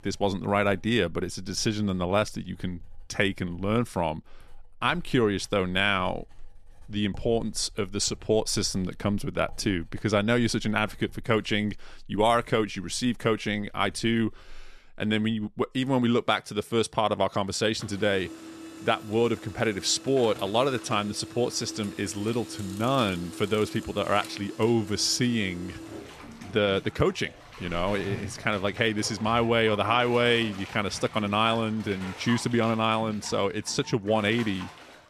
this wasn't the right idea, but it's a decision nonetheless that you can take and learn from. I'm curious though, now the importance of the support system that comes with that too, because I know you're such an advocate for coaching. You are a coach, you receive coaching, I too. And then, when you, even when we look back to the first part of our conversation today, that world of competitive sport, a lot of the time the support system is little to none for those people that are actually overseeing the the coaching. You know, it's kind of like, hey, this is my way or the highway. You're kind of stuck on an island and you choose to be on an island. So it's such a one eighty.